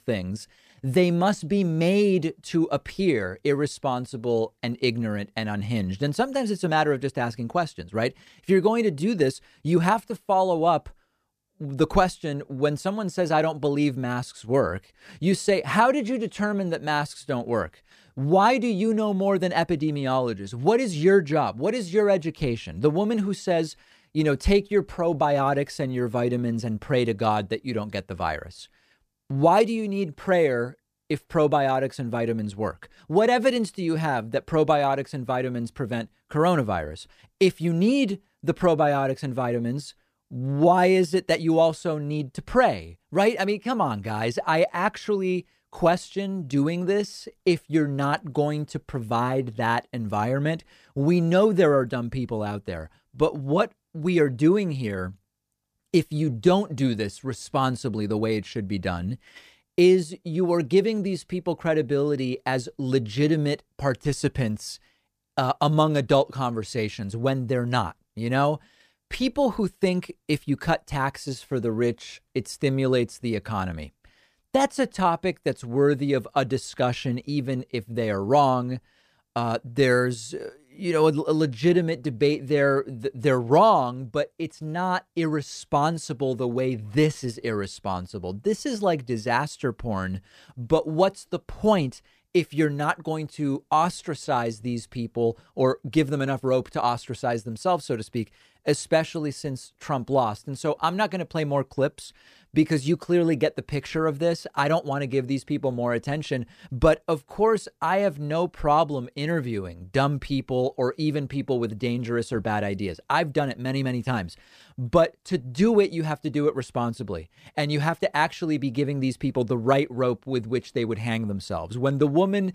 things, they must be made to appear irresponsible and ignorant and unhinged. And sometimes it's a matter of just asking questions, right? If you're going to do this, you have to follow up. The question when someone says, I don't believe masks work, you say, How did you determine that masks don't work? Why do you know more than epidemiologists? What is your job? What is your education? The woman who says, You know, take your probiotics and your vitamins and pray to God that you don't get the virus. Why do you need prayer if probiotics and vitamins work? What evidence do you have that probiotics and vitamins prevent coronavirus? If you need the probiotics and vitamins, why is it that you also need to pray, right? I mean, come on, guys. I actually question doing this if you're not going to provide that environment. We know there are dumb people out there, but what we are doing here, if you don't do this responsibly the way it should be done, is you are giving these people credibility as legitimate participants uh, among adult conversations when they're not, you know? people who think if you cut taxes for the rich, it stimulates the economy. That's a topic that's worthy of a discussion, even if they are wrong. Uh, there's you know, a legitimate debate there they're wrong, but it's not irresponsible the way this is irresponsible. This is like disaster porn, but what's the point if you're not going to ostracize these people or give them enough rope to ostracize themselves, so to speak? Especially since Trump lost. And so I'm not going to play more clips because you clearly get the picture of this. I don't want to give these people more attention. But of course, I have no problem interviewing dumb people or even people with dangerous or bad ideas. I've done it many, many times. But to do it, you have to do it responsibly. And you have to actually be giving these people the right rope with which they would hang themselves. When the woman